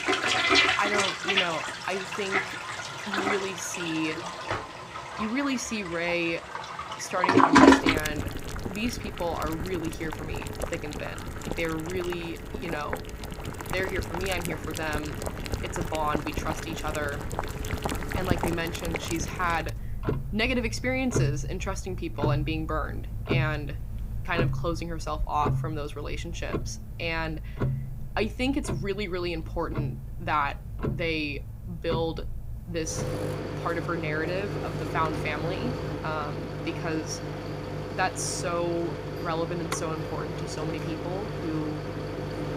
I don't, you know, I think you really see. You really see Ray starting to understand these people are really here for me, thick and thin. Like they're really, you know, they're here for me. I'm here for them. It's a bond. We trust each other. And like we mentioned, she's had negative experiences in trusting people and being burned and kind of closing herself off from those relationships. And I think it's really, really important that they build this part of her narrative of the found family um, because that's so relevant and so important to so many people who